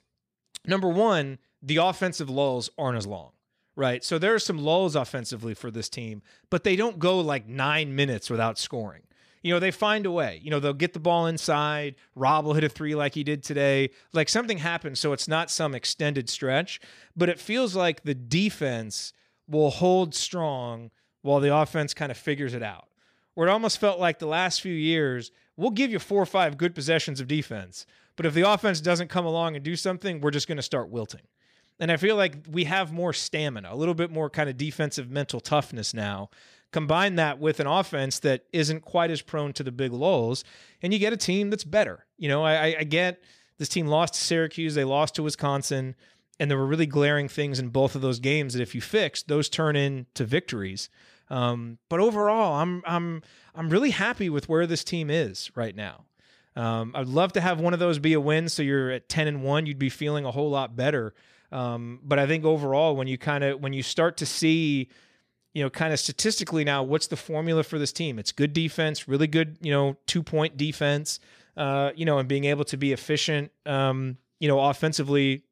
number one, the offensive lulls aren't as long, right? So there are some lulls offensively for this team, but they don't go like nine minutes without scoring you know they find a way you know they'll get the ball inside rob will hit a three like he did today like something happens so it's not some extended stretch but it feels like the defense will hold strong while the offense kind of figures it out where it almost felt like the last few years we'll give you four or five good possessions of defense but if the offense doesn't come along and do something we're just going to start wilting and I feel like we have more stamina, a little bit more kind of defensive mental toughness now. Combine that with an offense that isn't quite as prone to the big lulls, and you get a team that's better. You know, I, I get this team lost to Syracuse, they lost to Wisconsin, and there were really glaring things in both of those games that if you fix, those turn into victories. Um, but overall, I'm, I'm, I'm really happy with where this team is right now. Um I'd love to have one of those be a win so you're at 10 and 1 you'd be feeling a whole lot better. Um but I think overall when you kind of when you start to see you know kind of statistically now what's the formula for this team? It's good defense, really good, you know, 2 point defense. Uh, you know, and being able to be efficient um, you know offensively